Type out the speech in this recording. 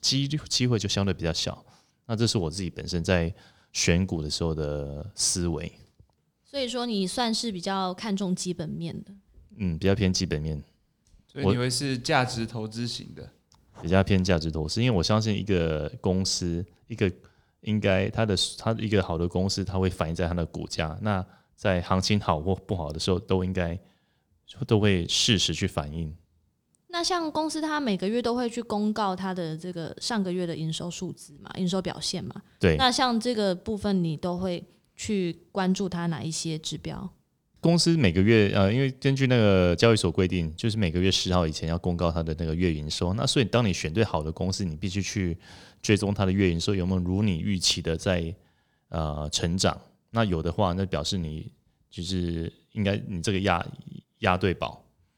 几率机会就相对比较小，那这是我自己本身在选股的时候的思维。所以说，你算是比较看重基本面的，嗯，比较偏基本面，所以你会是价值投资型的，比较偏价值投资。因为我相信一个公司，一个应该它的它一个好的公司，它会反映在它的股价。那在行情好或不好的时候，都应该都会适时去反映。那像公司，它每个月都会去公告它的这个上个月的营收数字嘛，营收表现嘛。对。那像这个部分，你都会去关注它哪一些指标？公司每个月呃，因为根据那个交易所规定，就是每个月十号以前要公告它的那个月营收。那所以当你选对好的公司，你必须去追踪它的月营收有没有如你预期的在呃成长。那有的话，那表示你就是应该你这个押押对宝。